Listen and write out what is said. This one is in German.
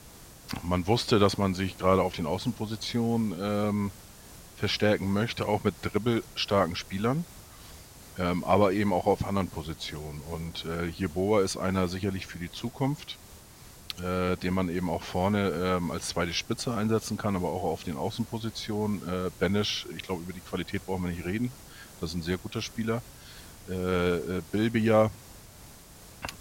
man wusste, dass man sich gerade auf den Außenpositionen. Ähm, verstärken möchte, auch mit dribbelstarken Spielern, ähm, aber eben auch auf anderen Positionen. Und äh, hier Boa ist einer sicherlich für die Zukunft, äh, den man eben auch vorne äh, als zweite Spitze einsetzen kann, aber auch auf den Außenpositionen. Äh, Benisch, ich glaube, über die Qualität brauchen wir nicht reden. Das ist ein sehr guter Spieler. Äh, äh, Bilbia,